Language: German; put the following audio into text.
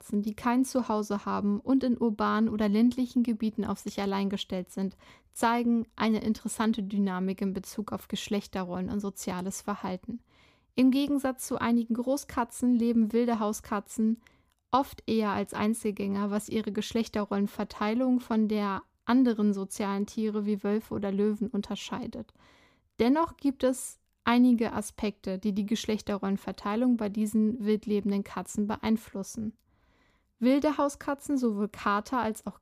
die kein Zuhause haben und in urbanen oder ländlichen Gebieten auf sich allein gestellt sind, zeigen eine interessante Dynamik in Bezug auf Geschlechterrollen und soziales Verhalten. Im Gegensatz zu einigen Großkatzen leben wilde Hauskatzen oft eher als Einzelgänger, was ihre Geschlechterrollenverteilung von der anderen sozialen Tiere wie Wölfe oder Löwen unterscheidet. Dennoch gibt es Einige Aspekte, die die Geschlechterrollenverteilung bei diesen wildlebenden Katzen beeinflussen. Wilde Hauskatzen, sowohl Kater als auch,